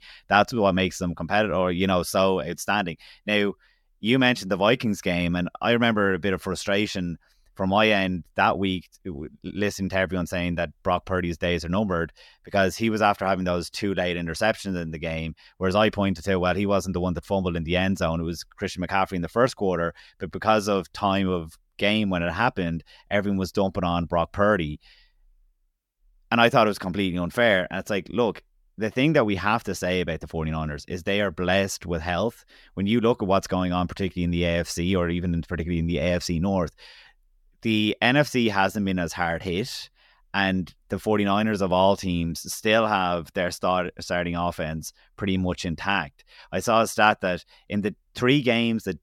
that's what makes them competitor you know so outstanding now you mentioned the vikings game and i remember a bit of frustration from my end, that week, listening to everyone saying that Brock Purdy's days are numbered because he was after having those two late interceptions in the game. Whereas I pointed to, well, he wasn't the one that fumbled in the end zone. It was Christian McCaffrey in the first quarter. But because of time of game when it happened, everyone was dumping on Brock Purdy. And I thought it was completely unfair. And it's like, look, the thing that we have to say about the 49ers is they are blessed with health. When you look at what's going on, particularly in the AFC or even particularly in the AFC North, the NFC hasn't been as hard hit, and the 49ers of all teams still have their start, starting offense pretty much intact. I saw a stat that in the three games that